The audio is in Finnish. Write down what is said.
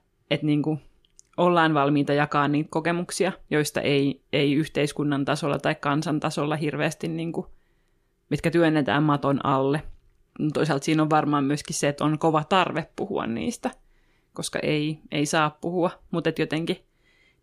Että niin kuin ollaan valmiita jakaa niitä kokemuksia, joista ei, ei yhteiskunnan tasolla tai kansan tasolla hirveästi, niin kuin, mitkä työnnetään maton alle. Toisaalta siinä on varmaan myöskin se, että on kova tarve puhua niistä, koska ei, ei saa puhua. Mutta jotenkin